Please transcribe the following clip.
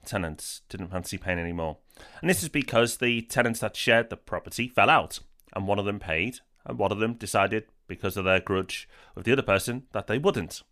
tenants didn't fancy paying anymore. And this is because the tenants that shared the property fell out and one of them paid, and one of them decided because of their grudge with the other person that they wouldn't.